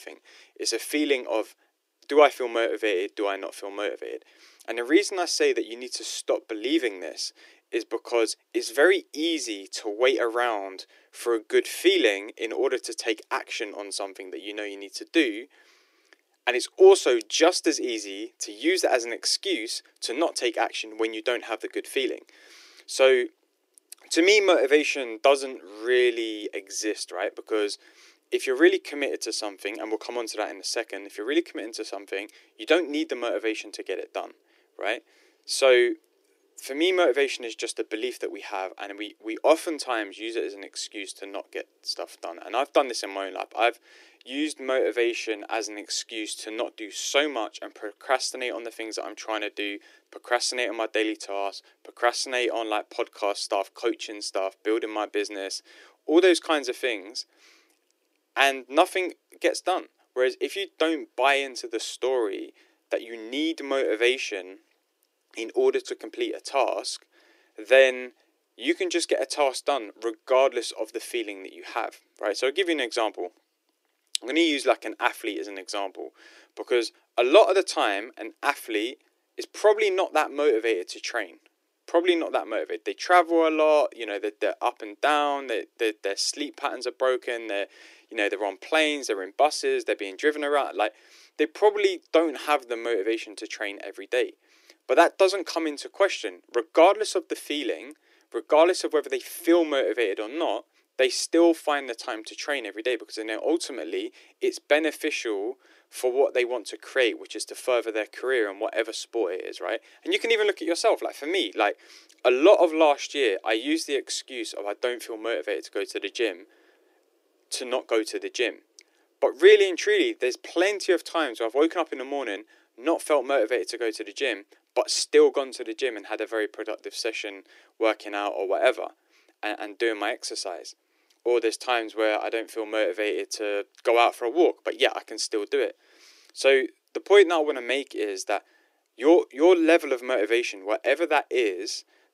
It's a feeling of do I feel motivated? Do I not feel motivated? And the reason I say that you need to stop believing this is because it's very easy to wait around for a good feeling in order to take action on something that you know you need to do. And it's also just as easy to use it as an excuse to not take action when you don't have the good feeling. So to me, motivation doesn't really exist, right? Because if you're really committed to something, and we'll come on to that in a second, if you're really committed to something, you don't need the motivation to get it done, right? So, for me, motivation is just a belief that we have, and we, we oftentimes use it as an excuse to not get stuff done. And I've done this in my own life. I've used motivation as an excuse to not do so much and procrastinate on the things that I'm trying to do, procrastinate on my daily tasks, procrastinate on like podcast stuff, coaching stuff, building my business, all those kinds of things and nothing gets done whereas if you don't buy into the story that you need motivation in order to complete a task then you can just get a task done regardless of the feeling that you have right so i'll give you an example i'm going to use like an athlete as an example because a lot of the time an athlete is probably not that motivated to train probably not that motivated they travel a lot you know they're, they're up and down they're, they're, their sleep patterns are broken they you know, they're on planes, they're in buses, they're being driven around. Like, they probably don't have the motivation to train every day. But that doesn't come into question. Regardless of the feeling, regardless of whether they feel motivated or not, they still find the time to train every day because they know ultimately it's beneficial for what they want to create, which is to further their career and whatever sport it is, right? And you can even look at yourself. Like, for me, like, a lot of last year, I used the excuse of I don't feel motivated to go to the gym to not go to the gym. But really and truly, really, there's plenty of times where I've woken up in the morning, not felt motivated to go to the gym, but still gone to the gym and had a very productive session working out or whatever and doing my exercise. Or there's times where I don't feel motivated to go out for a walk. But yeah, I can still do it. So the point that I want to make is that your your level of motivation, whatever that is,